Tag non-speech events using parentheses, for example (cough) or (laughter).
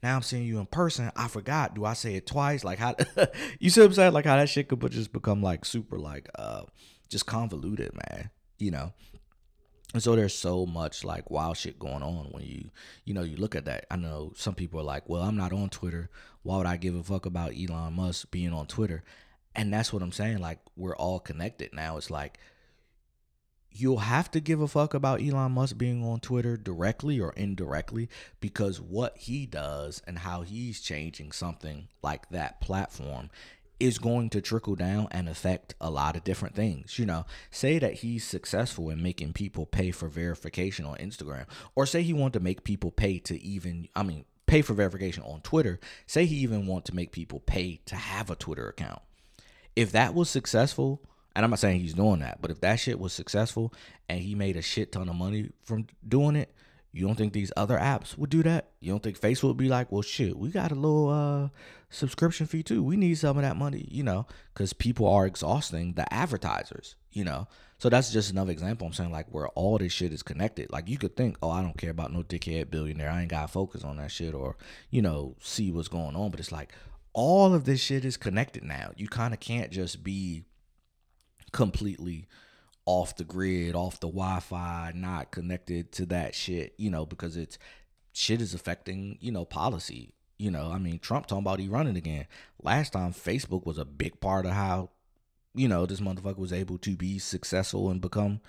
now i'm seeing you in person i forgot do i say it twice like how (laughs) you see what i'm saying like how that shit could just become like super like uh just convoluted man you know and so there's so much like wild shit going on when you you know you look at that. I know some people are like, "Well, I'm not on Twitter. Why would I give a fuck about Elon Musk being on Twitter?" And that's what I'm saying, like we're all connected now. It's like you'll have to give a fuck about Elon Musk being on Twitter directly or indirectly because what he does and how he's changing something like that platform is going to trickle down and affect a lot of different things you know say that he's successful in making people pay for verification on instagram or say he wanted to make people pay to even i mean pay for verification on twitter say he even want to make people pay to have a twitter account if that was successful and i'm not saying he's doing that but if that shit was successful and he made a shit ton of money from doing it you don't think these other apps would do that? You don't think Facebook would be like, well, shit, we got a little uh, subscription fee too. We need some of that money, you know? Because people are exhausting the advertisers, you know? So that's just another example I'm saying, like, where all this shit is connected. Like, you could think, oh, I don't care about no dickhead billionaire. I ain't got to focus on that shit or, you know, see what's going on. But it's like, all of this shit is connected now. You kind of can't just be completely. Off the grid, off the Wi Fi, not connected to that shit, you know, because it's shit is affecting, you know, policy. You know, I mean, Trump talking about he running again. Last time, Facebook was a big part of how, you know, this motherfucker was able to be successful and become